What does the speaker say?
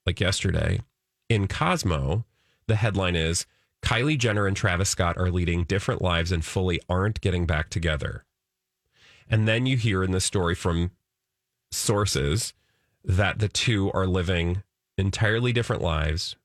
like yesterday, in Cosmo, the headline is. Kylie Jenner and Travis Scott are leading different lives and fully aren't getting back together. And then you hear in the story from sources that the two are living entirely different lives,